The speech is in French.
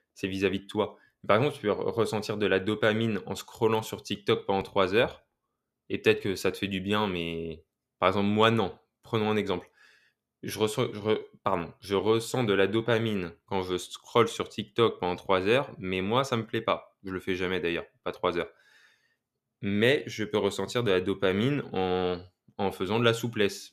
c'est vis-à-vis de toi. Par exemple, tu peux re- ressentir de la dopamine en scrollant sur TikTok pendant 3 heures. Et peut-être que ça te fait du bien, mais par exemple, moi, non. Prenons un exemple. Je, re- je, re- pardon, je ressens de la dopamine quand je scrolle sur TikTok pendant 3 heures, mais moi, ça ne me plaît pas. Je ne le fais jamais d'ailleurs, pas trois heures. Mais je peux ressentir de la dopamine en, en faisant de la souplesse.